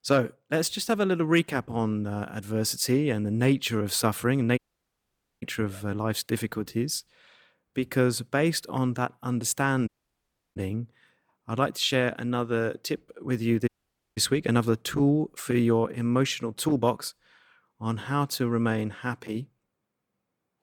So, let's just have a little recap on uh, adversity and the nature of suffering, nature of uh, life's difficulties, because based on that understanding, I'd like to share another tip with you this week, another tool for your emotional toolbox on how to remain happy,